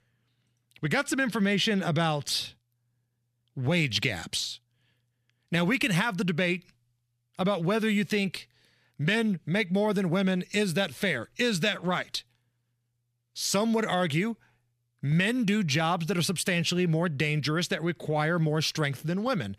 we got some information about wage gaps now, we can have the debate about whether you think men make more than women. Is that fair? Is that right? Some would argue men do jobs that are substantially more dangerous, that require more strength than women.